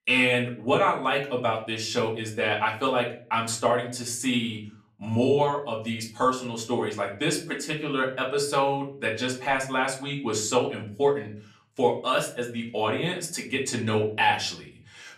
and what i like about this show is that i feel like i'm starting to see more of these personal stories like this particular episode that just passed last week was so important for us as the audience to get to know Ashley.